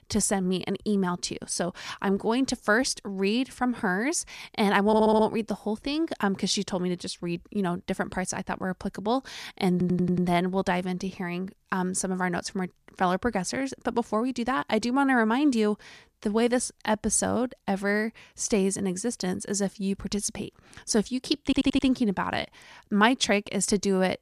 to send me an email to. You. So I'm going to first read from hers and I won't read the whole thing because um, she told me to just read, you know, different parts I thought were applicable. And then we'll dive into hearing um, some of our notes from our fellow progressors. But before we do that, I do want to remind you. The way this episode ever stays in existence is if you participate. So, if you keep thinking about it, my trick is to do it